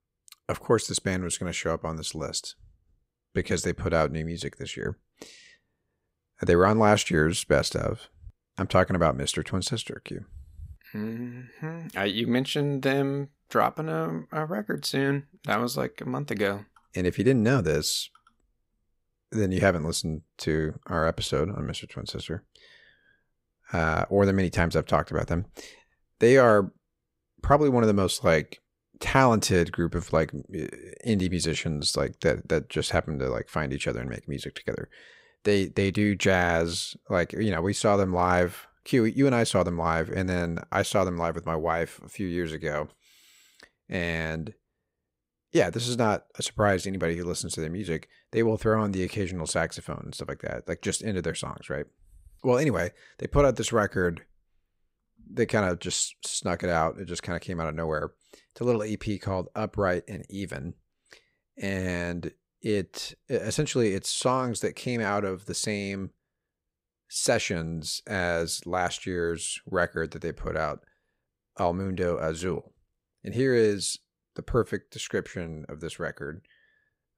of course this band was gonna show up on this list because they put out new music this year. They were on last year's best of. I'm talking about Mr. Twin Sister Q. Mm-hmm. Uh, you mentioned them dropping a, a record soon. That was like a month ago. And if you didn't know this, then you haven't listened to our episode on Mister Twin Sister, uh, or the many times I've talked about them. They are probably one of the most like talented group of like indie musicians like that that just happen to like find each other and make music together. They they do jazz, like you know. We saw them live. Q, you and I saw them live, and then I saw them live with my wife a few years ago, and. Yeah, this is not a surprise to anybody who listens to their music. They will throw on the occasional saxophone and stuff like that, like just into their songs, right? Well, anyway, they put out this record. They kind of just snuck it out. It just kind of came out of nowhere. It's a little EP called "Upright and Even," and it essentially it's songs that came out of the same sessions as last year's record that they put out, "Al Mundo Azul," and here is. The perfect description of this record